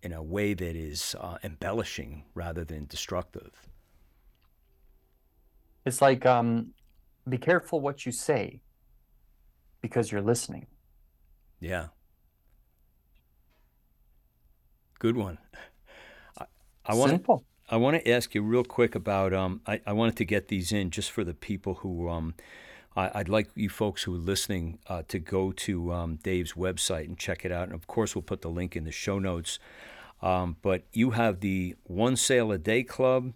in a way that is uh, embellishing rather than destructive it's like um be careful what you say, because you're listening. Yeah. Good one. I, I Simple. Wanna, I want to ask you real quick about. Um, I, I wanted to get these in just for the people who. Um, I, I'd like you folks who are listening uh, to go to um, Dave's website and check it out. And of course, we'll put the link in the show notes. Um, but you have the one sale a day club